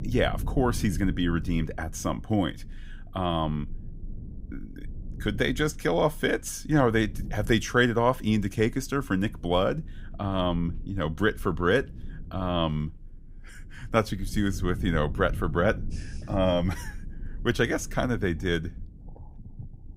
yeah, of course he's going to be redeemed at some point. Um, could they just kill off Fitz? You know, they have they traded off Ian DeKaycaster for Nick Blood, um, you know, Brit for Brit. That's what you was with you know Brett for Brett, um, which I guess kind of they did.